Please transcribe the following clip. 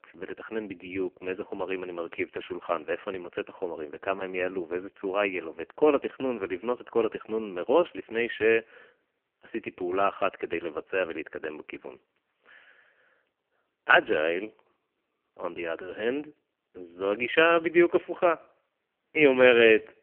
ולתכנן בדיוק מאיזה חומרים אני מרכיב את השולחן, ואיפה אני מוצא את החומרים, וכמה הם יעלו, ואיזה צורה יהיה לו, ואת כל התכנון, ולבנות את כל התכנון מראש, לפני שעשיתי פעולה אחת כדי לבצע ולהתקדם בכיוון. Agile, on the other hand, זו הגישה בדיוק הפוכה. היא אומרת,